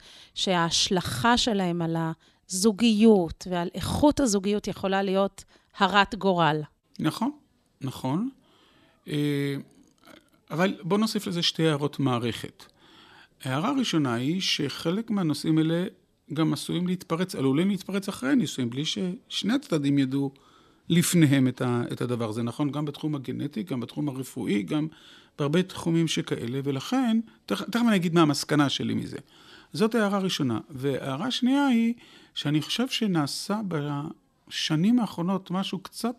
שההשלכה שלהם על ה... זוגיות ועל איכות הזוגיות יכולה להיות הרת גורל. נכון, נכון. אבל בוא נוסיף לזה שתי הערות מערכת. הערה ראשונה היא שחלק מהנושאים האלה גם עשויים להתפרץ, עלולים להתפרץ אחרי הנישואים, בלי ששני הצדדים ידעו לפניהם את הדבר הזה, נכון? גם בתחום הגנטי, גם בתחום הרפואי, גם בהרבה תחומים שכאלה, ולכן, תכף אני אגיד מה המסקנה שלי מזה. זאת הערה ראשונה. והערה שנייה היא... שאני חושב שנעשה בשנים האחרונות משהו קצת